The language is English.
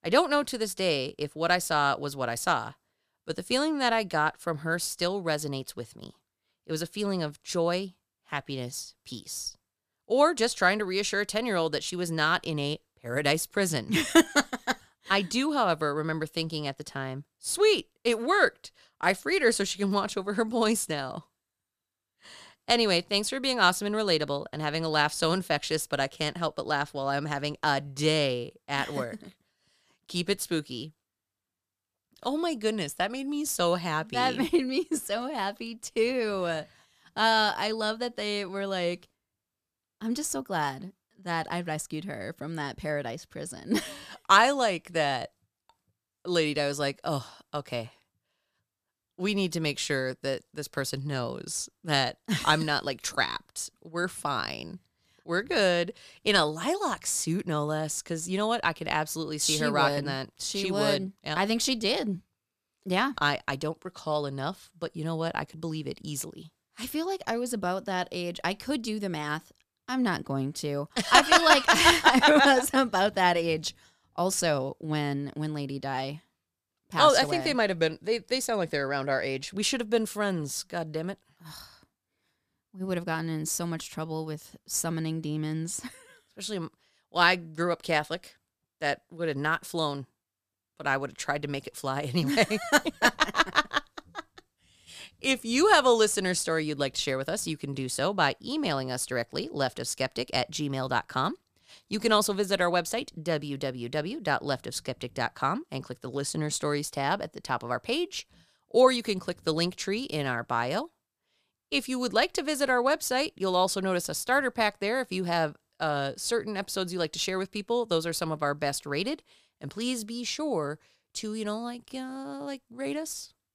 I don't know to this day if what I saw was what I saw, but the feeling that I got from her still resonates with me. It was a feeling of joy, happiness, peace. Or just trying to reassure a 10 year old that she was not in a paradise prison. I do, however, remember thinking at the time, sweet, it worked. I freed her so she can watch over her boys now. Anyway, thanks for being awesome and relatable and having a laugh so infectious, but I can't help but laugh while I'm having a day at work. Keep it spooky. Oh my goodness, that made me so happy. That made me so happy too. Uh, I love that they were like, I'm just so glad that I rescued her from that paradise prison. I like that Lady Di was like, oh, okay. We need to make sure that this person knows that I'm not like trapped. We're fine. We're good. In a lilac suit, no less. Cause you know what? I could absolutely see she her would. rocking that. She, she would. would. Yeah. I think she did. Yeah. I, I don't recall enough, but you know what? I could believe it easily. I feel like I was about that age. I could do the math. I'm not going to. I feel like I was about that age. Also, when when Lady away. oh, I think away. they might have been. They they sound like they're around our age. We should have been friends. God damn it, Ugh. we would have gotten in so much trouble with summoning demons, especially. Well, I grew up Catholic. That would have not flown, but I would have tried to make it fly anyway. If you have a listener story you'd like to share with us, you can do so by emailing us directly, leftofskeptic at gmail.com. You can also visit our website, www.leftofskeptic.com, and click the listener stories tab at the top of our page, or you can click the link tree in our bio. If you would like to visit our website, you'll also notice a starter pack there. If you have uh, certain episodes you like to share with people, those are some of our best rated. And please be sure to, you know, like, uh, like, rate us,